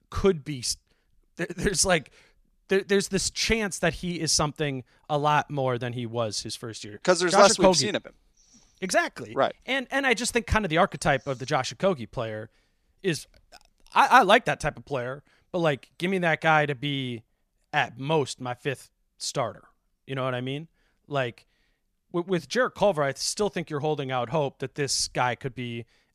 could be. There, there's like there, there's this chance that he is something a lot more than he was his first year because there's Josh less Okogie. we've seen of him. Exactly. Right. And and I just think kind of the archetype of the Josh Kogi player is I, I like that type of player, but like give me that guy to be at most my fifth starter. You know what I mean? Like with, with Jared Culver, I still think you're holding out hope that this guy could be